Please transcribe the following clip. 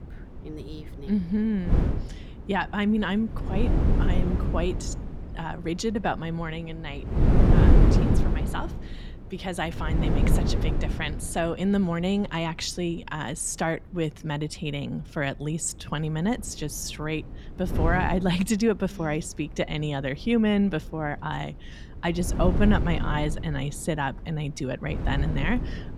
in the evening? Mm-hmm. Yeah, I mean, I'm quite, I am quite. Uh, rigid about my morning and night uh, routines for myself because i find they make such a big difference so in the morning i actually uh, start with meditating for at least 20 minutes just straight before i'd like to do it before mm-hmm. i speak to any other human before i i just open up my eyes and i sit up and i do it right then and there